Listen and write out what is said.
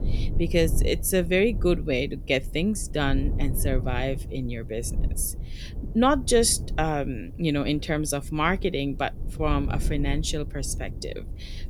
because it's a very good way to get things done and survive in your business not just um, you know in terms of marketing but from a financial perspective